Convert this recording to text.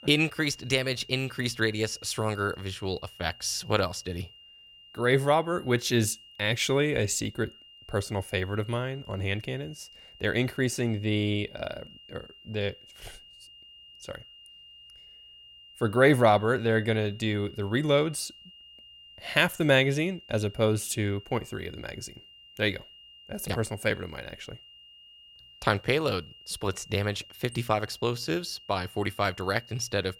increased damage, increased radius, stronger visual effects. What else did he? Grave robber, which is. Actually, a secret personal favorite of mine on hand cannons. They're increasing the uh or the sorry. For grave robber, they're going to do the reloads half the magazine as opposed to 0.3 of the magazine. There you go. That's a yeah. personal favorite of mine actually. Time payload splits damage 55 explosives by 45 direct instead of